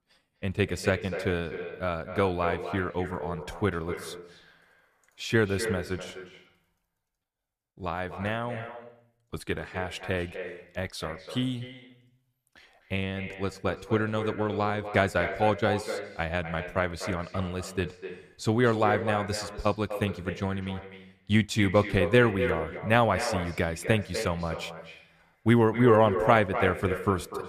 and take a second to uh, go live here over on Twitter. Let's share this message live now. Let's get a hashtag XRP. And let's let Twitter know that we're live, guys. I apologize. I had my privacy on unlisted, so we are live now. This is public. Thank you for joining me, YouTube. Okay, there we are. Now I see you guys. Thank you so much. We were we were on private there for the first